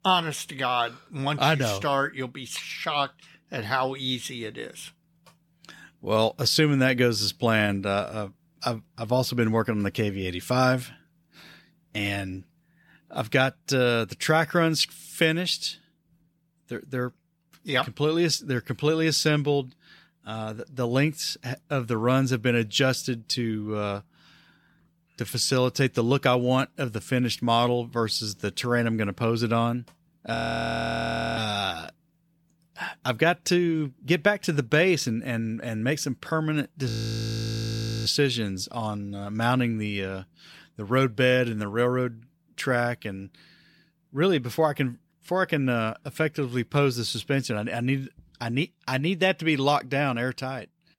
honest to God. Once I you start, you'll be shocked at how easy it is. Well, assuming that goes as planned, uh, I've, I've also been working on the KV85, and I've got uh, the track runs finished. They're they're yep. completely they're completely assembled. Uh, the, the lengths of the runs have been adjusted to. Uh, to facilitate the look I want of the finished model versus the terrain I'm going to pose it on. Uh, I've got to get back to the base and, and and make some permanent decisions on uh, mounting the, uh, the roadbed and the railroad track. And really before I can, before I can uh, effectively pose the suspension, I, I need, I need, I need that to be locked down airtight.